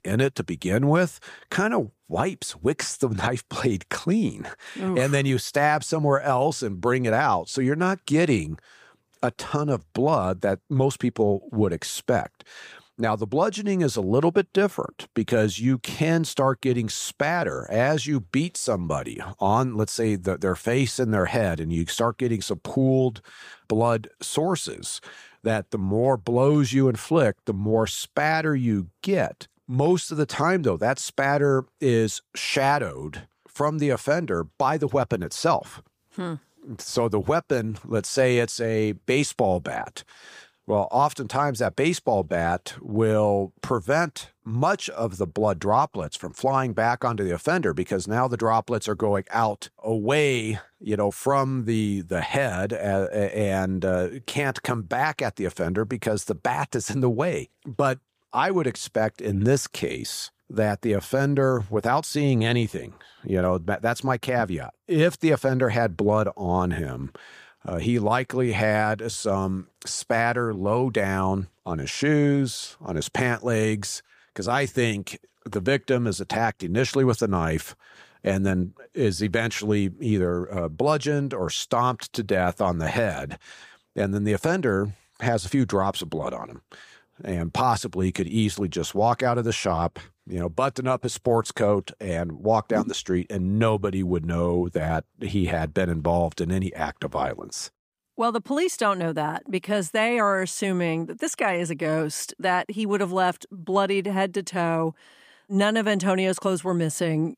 in it to begin with, kind of wipes, wicks the knife blade clean. Oof. And then you stab somewhere else and bring it out. So you're not getting a ton of blood that most people would expect. Now, the bludgeoning is a little bit different because you can start getting spatter as you beat somebody on, let's say, the, their face and their head, and you start getting some pooled blood sources. That the more blows you inflict, the more spatter you get. Most of the time, though, that spatter is shadowed from the offender by the weapon itself. Hmm. So, the weapon, let's say it's a baseball bat. Well, oftentimes that baseball bat will prevent much of the blood droplets from flying back onto the offender because now the droplets are going out away, you know, from the the head and uh, can't come back at the offender because the bat is in the way. But I would expect in this case that the offender without seeing anything, you know, that's my caveat. If the offender had blood on him, uh, he likely had some spatter low down on his shoes, on his pant legs, because I think the victim is attacked initially with a knife and then is eventually either uh, bludgeoned or stomped to death on the head. And then the offender has a few drops of blood on him and possibly could easily just walk out of the shop. You know, button up his sports coat and walk down the street, and nobody would know that he had been involved in any act of violence. Well, the police don't know that because they are assuming that this guy is a ghost, that he would have left bloodied head to toe. None of Antonio's clothes were missing.